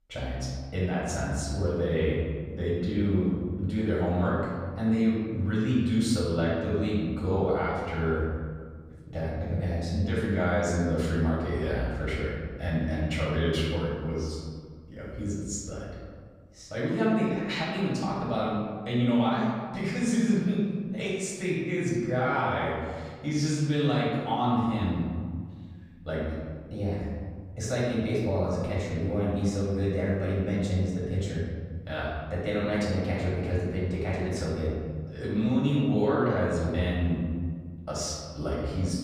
Giants in that sense, where they they do do their homework and they really do selectively go after that, different guys. Different guys in the free market, yeah, for sure. And and Charves Ward was you know he's a stud. Yes. Like we haven't, haven't even talked about him. And you know why? Because he's been Tasting his guy. He's just been like on him. Like, yeah. It's like in baseball, as a catcher, you want to be so good that everybody mentions the pitcher. Yeah. That they don't mention the catcher because the, the catcher did so good. Uh, Mooney Ward has been us. Like, he's